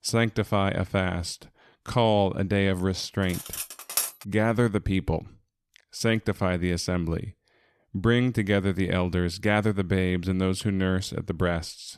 Sanctify a fast. Call a day of restraint. Gather the people. Sanctify the assembly. Bring together the elders. Gather the babes and those who nurse at the breasts.